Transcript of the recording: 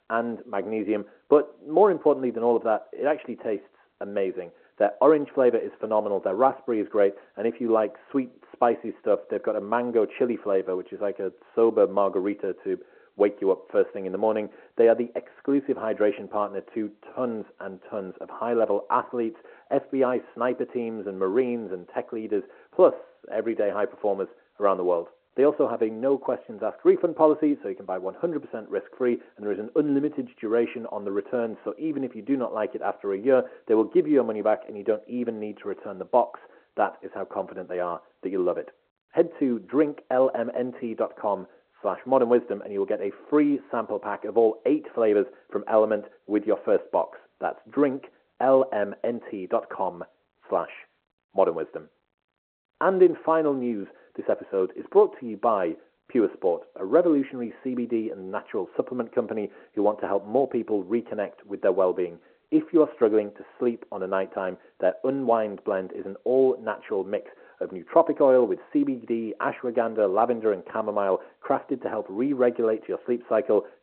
and magnesium. But more importantly than all of that, it actually tastes amazing. Their orange flavor is phenomenal. Their raspberry is great. And if you like sweet, spicy stuff, they've got a mango chili flavor, which is like a sober margarita to wake you up first thing in the morning. They are the exclusive hydration partner to tons and tons of high-level athletes, FBI sniper teams, and Marines and tech leaders, plus everyday high performers around the world they also have a no questions ask refund policy so you can buy 100% risk-free and there is an unlimited duration on the returns so even if you do not like it after a year they will give you your money back and you don't even need to return the box that is how confident they are that you'll love it head to drinklmnt.com slash modern wisdom and you will get a free sample pack of all 8 flavors from element with your first box that's drinklmnt.com slash modern wisdom and in final news this episode is brought to you by pure sport a revolutionary cbd and natural supplement company who want to help more people reconnect with their well-being if you are struggling to sleep on a nighttime, their Unwind Blend is an all natural mix of nootropic oil with CBD, ashwagandha, lavender, and chamomile, crafted to help re regulate your sleep cycle